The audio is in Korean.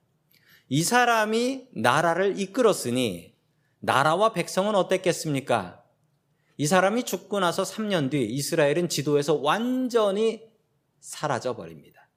이 사람이 나라를 이끌었으니, 나라와 백성은 어땠겠습니까? 이 사람이 죽고 나서 3년 뒤, 이스라엘은 지도에서 완전히 사라져버립니다.